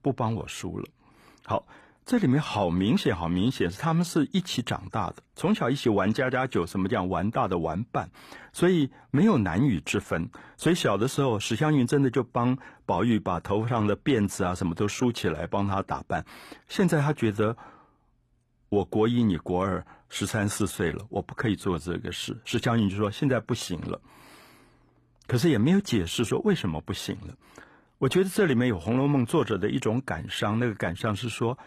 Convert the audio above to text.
不帮我梳了？”好，这里面好明显，好明显是他们是一起长大的，从小一起玩家家酒，什么叫玩大的玩伴，所以没有男女之分。所以小的时候，史湘云真的就帮宝玉把头上的辫子啊什么都梳起来，帮他打扮。现在他觉得，我国一你国二十三四岁了，我不可以做这个事。史湘云就说现在不行了，可是也没有解释说为什么不行了。我觉得这里面有《红楼梦》作者的一种感伤，那个感伤是说